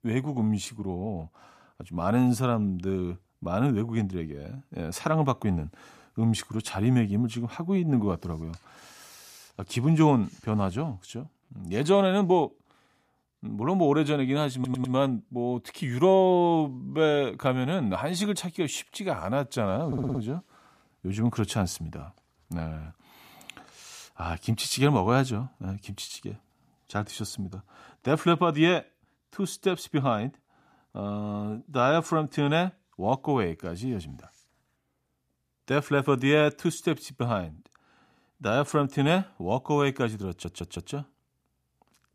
외국 음식으로 아주 많은 사람들, 많은 외국인들에게 사랑을 받고 있는 음식으로 자리매김을 지금 하고 있는 것 같더라고요. 기분 좋은 변화죠. 그죠? 예전에는 뭐, 물론 뭐 오래전이긴 하지만 뭐 특히 유럽에 가면은 한식을 찾기가 쉽지가 않았잖아요. 그죠? 요즘은 그렇지 않습니다. 네. 아, 김치찌개를 먹어야죠. 아, 김치찌개. 잘 드셨습니다. Deaf l e o p a r d 의 Two Steps Behind. Diaphragm Tune의 Walk Away까지 이어집니다. Deaf l e o p a r d 의 Two Steps Behind. Diaphragm Tune의 Walk Away까지 들었죠.